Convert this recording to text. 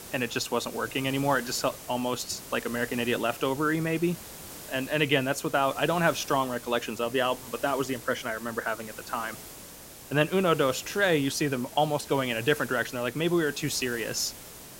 and it just wasn't working anymore. It just felt almost like American Idiot Leftovery, maybe. And and again, that's without I don't have strong recollections of the album, but that was the impression I remember having at the time. And then Uno Dos, Tres, you see them almost going in a different direction. They're like, maybe we were too serious.